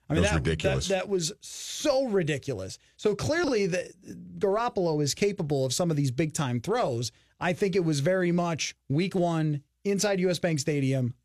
I mean, was that, ridiculous. That, that was so ridiculous. So clearly, that Garoppolo is capable of some of these big time throws. I think it was very much Week One inside U.S. Bank Stadium